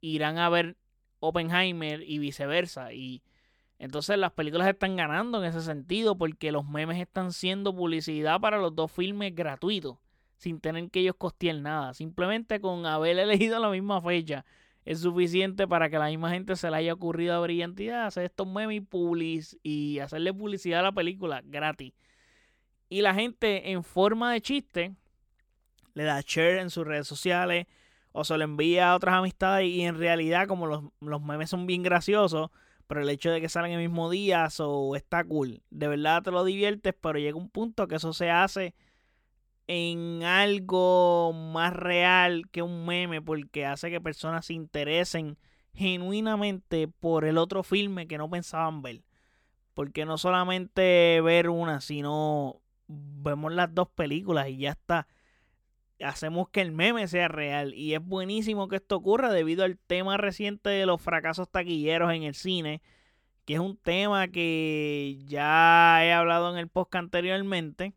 irán a ver Oppenheimer y viceversa. Y entonces las películas están ganando en ese sentido porque los memes están siendo publicidad para los dos filmes gratuitos. Sin tener que ellos costear nada. Simplemente con haber elegido la misma fecha. Es suficiente para que a la misma gente se le haya ocurrido a Brillantide hacer estos memes y, public- y hacerle publicidad a la película. Gratis. Y la gente en forma de chiste. Le da share en sus redes sociales. O se le envía a otras amistades. Y en realidad como los, los memes son bien graciosos. Pero el hecho de que salgan el mismo día. O so, está cool. De verdad te lo diviertes. Pero llega un punto que eso se hace en algo más real que un meme porque hace que personas se interesen genuinamente por el otro filme que no pensaban ver porque no solamente ver una sino vemos las dos películas y ya está hacemos que el meme sea real y es buenísimo que esto ocurra debido al tema reciente de los fracasos taquilleros en el cine que es un tema que ya he hablado en el post anteriormente